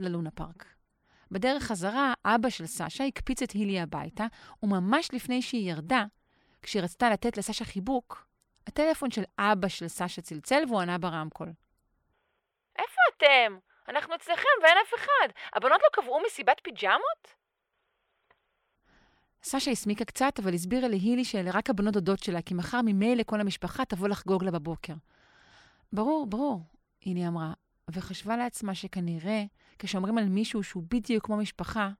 ללונה פארק. בדרך חזרה, אבא של סשה הקפיץ את הילי הביתה, וממש לפני שהיא ירדה, כשהיא רצתה לתת לסשה חיבוק, הטלפון של אבא של סשה צלצל והוא ענה ברמקול. איפה אתם? אנחנו אצלכם ואין אף אחד. הבנות לא קבעו מסיבת פיג'מות? סשה הסמיקה קצת, אבל הסבירה להילי שאלה רק הבנות דודות שלה, כי מחר ממילא כל המשפחה תבוא לחגוג לה בבוקר. ברור, ברור, הילי אמרה. וחשבה לעצמה שכנראה, כשאומרים על מישהו שהוא בדיוק כמו משפחה,